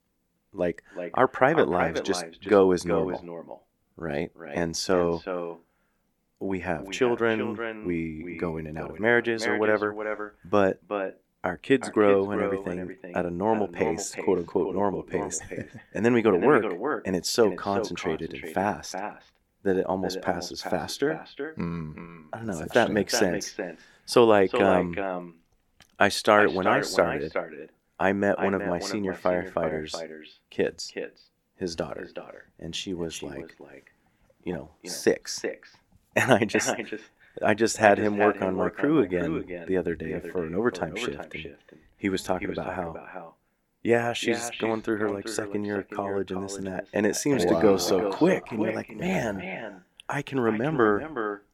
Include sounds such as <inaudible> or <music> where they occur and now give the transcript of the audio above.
like our private lives just go as normal right and so we have children, we go in and out of marriages or whatever, but our kids grow and everything at a normal pace, quote unquote, normal pace. <laughs> and then we go to work and it's so concentrated and fast that it almost passes faster. Mm. I don't know That's if that makes sense. So, like, um, I started, when I started, I met one of my senior firefighter's kids, his daughter, and she was like, you know, 6. And I just I just had him work on my crew again the other day for an overtime shift and he was talking about how yeah, she's going through her like second year of college and this and that and it seems wow. to go so quick and you're like, "Man, yeah. I can remember